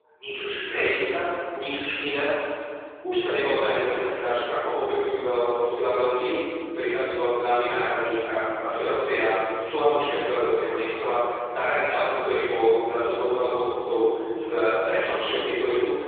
Ničuškina. Favesa, Ničuškina. Už sa nebavme ani o takých hráčoch, ako Obek Jubel vo Filadelfii, ktorý tam býval zdravý náhradník a ta Filadelfia, slabúčka Filadelfia ho nechcela. Dobre. Darren Helm, ktorý bol do domova dôchodcov z najslabšieho Detroitu.